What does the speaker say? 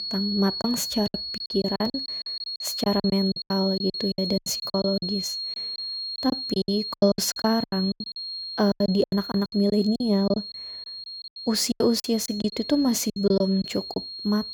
Matang secara pikiran, secara mental gitu ya, dan psikologis. Tapi kalau sekarang, uh, di anak-anak milenial, usia-usia segitu tuh masih belum cukup